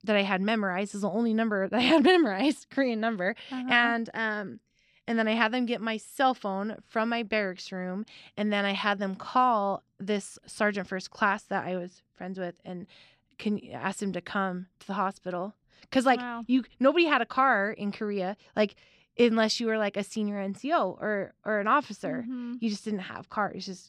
that i had memorized this is the only number that i had memorized korean number uh-huh. and um, and then i had them get my cell phone from my barracks room and then i had them call this sergeant first class that i was friends with and can ask him to come to the hospital because like wow. you nobody had a car in korea like unless you were like a senior nco or or an officer mm-hmm. you just didn't have cars just